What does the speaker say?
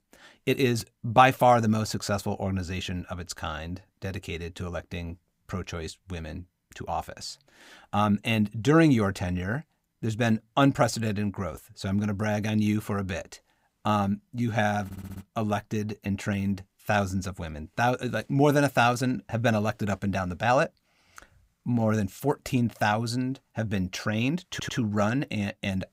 It is by far the most successful organization of its kind dedicated to electing pro-choice women to office. Um, and during your tenure, there's been unprecedented growth. So I'm going to brag on you for a bit. Um, you have elected and trained thousands of women, Thou- like more than a thousand have been elected up and down the ballot. More than 14,000 have been trained to run and,